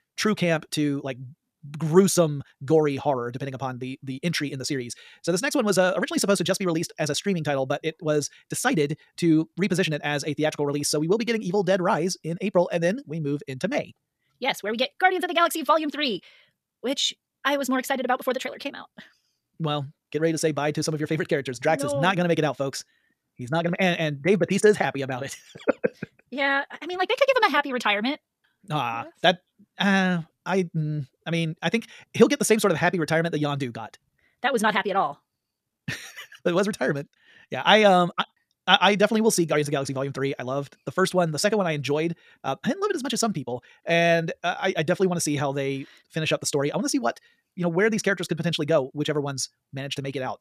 true camp to like gruesome gory horror depending upon the the entry in the series so, this next one was uh, originally supposed to just be released as a streaming title, but it was decided to reposition it as a theatrical release. So, we will be getting Evil Dead Rise in April, and then we move into May. Yes, where we get Guardians of the Galaxy Volume 3, which I was more excited about before the trailer came out. Well, get ready to say bye to some of your favorite characters. Drax no. is not going to make it out, folks. He's not gonna make and, and Dave Batista is happy about it. yeah, I mean, like, they could give him a happy retirement. Ah. That uh I, mm, I mean, I think he'll get the same sort of happy retirement that Yondu got. That was not happy at all. but it was retirement. Yeah, I um I I, I definitely will see Guardians of the Galaxy Volume 3. I loved the first one, the second one, I enjoyed. Uh, I didn't love it as much as some people. And uh, I, I definitely want to see how they finish up the story. I want to see what, you know, where these characters could potentially go, whichever ones managed to make it out.